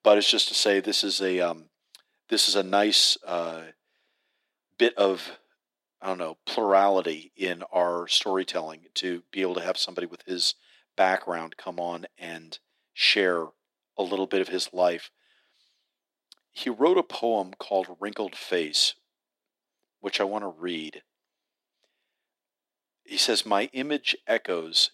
but it's just to say this is a um, this is a nice uh, bit of i don't know plurality in our storytelling to be able to have somebody with his background come on and share a little bit of his life he wrote a poem called wrinkled face which i want to read he says, My image echoes